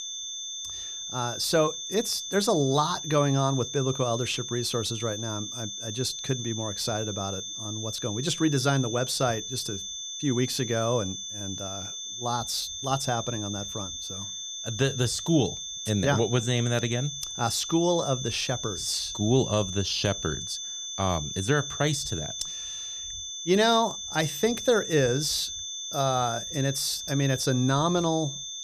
so it's, there's a lot going on with biblical eldership resources right now i, I just couldn't be more excited about it on what's going on we just redesigned the website just a few weeks ago and, and uh, lots lots happening on that front so the, the school and yeah. what was the name of that again uh, school of the shepherds school of the shepherds um, is there a price to that you know i think there is uh, and it's i mean it's a nominal